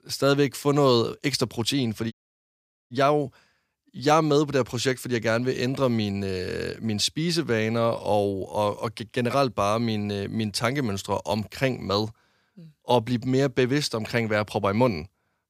stadigvæk få noget ekstra protein, fordi jeg, jeg er med på det her projekt, fordi jeg gerne vil ændre mine, mine spisevaner, og, og, og generelt bare mine, mine tankemønstre omkring mad, mm. og blive mere bevidst omkring, hvad jeg propper i munden.